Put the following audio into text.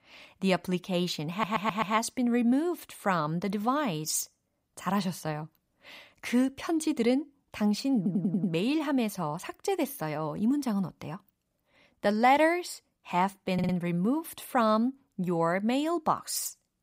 The application has been removed from the device. 잘하셨어요. 그 편지들은 당신 메일함에서 삭제됐어요. 이 문장은 어때요? The letters have been removed from your mailbox.